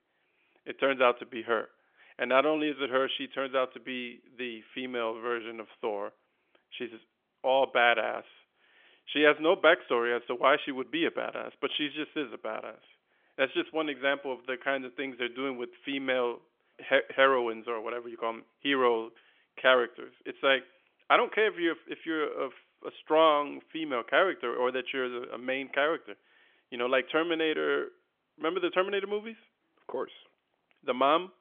It turns out to be her. And not only is it her, she turns out to be the female version of Thor. She's all badass. She has no backstory as to why she would be a badass, but she just is a badass. That's just one example of the kind of things they're doing with female he- heroines or whatever you call them hero characters. It's like. I don't care if you're, if you're a, a strong female character or that you're the, a main character. You know, like Terminator. Remember the Terminator movies? Of course. The mom